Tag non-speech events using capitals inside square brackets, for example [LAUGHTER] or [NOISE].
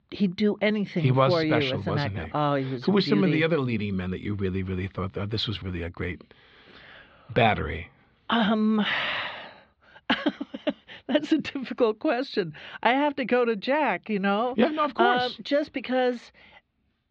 he'd do anything. He for was special, you as an wasn't actor. he? Oh, he was Who were some of the other leading men that you really, really thought that this was really a great battery? Um. [LAUGHS] That's a difficult question. I have to go to Jack, you know? Yeah, of course. Uh, just because